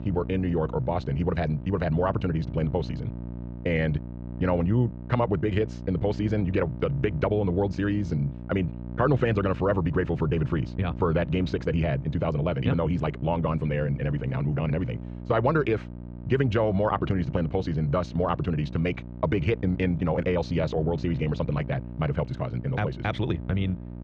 he were in New York or Boston, he would have had he would have had more opportunities to play in the postseason. And you know, when you come up with big hits in the postseason, you get a, a big double in the World Series, and I mean. Cardinal fans are gonna forever be grateful for David Freeze, yeah. for that Game Six that he had in 2011. Even yeah. though he's like long gone from there and, and everything now and moved on and everything, so I wonder if giving Joe more opportunities to play in the postseason, thus more opportunities to make a big hit in in you know an ALCS or World Series game or something like that, might have helped his cause in in those places. A- absolutely. I mean,